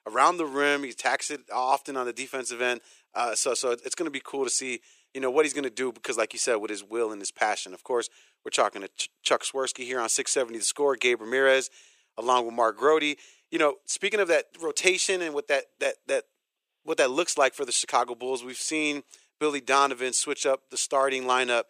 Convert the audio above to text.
Around the rim, he attacks it often on the defensive end. Uh, so, so it's going to be cool to see, you know, what he's going to do because, like you said, with his will and his passion. Of course, we're talking to Ch- Chuck Swirsky here on Six Seventy The Score, Gabriel Ramirez, along with Mark Grody. You know, speaking of that rotation and what that that that what that looks like for the Chicago Bulls, we've seen Billy Donovan switch up the starting lineup.